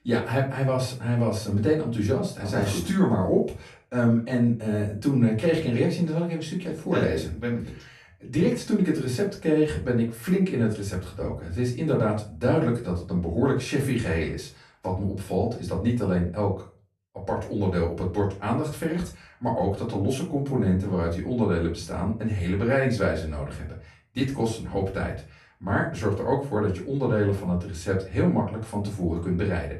Ja, hij, hij, was, hij was meteen enthousiast. Hij oh, zei, stuur maar op. Um, en uh, toen uh, kreeg ik een reactie en dan zal ik even een stukje uit voorlezen. Nee, ik ben benieuwd. Direct toen ik het recept kreeg, ben ik flink in het recept gedoken. Het is inderdaad duidelijk dat het een behoorlijk chefie geheel is. Wat me opvalt, is dat niet alleen elk... Apart onderdeel op het bord aandacht vergt, maar ook dat de losse componenten waaruit die onderdelen bestaan een hele bereidingswijze nodig hebben. Dit kost een hoop tijd, maar zorgt er ook voor dat je onderdelen van het recept heel makkelijk van tevoren kunt bereiden.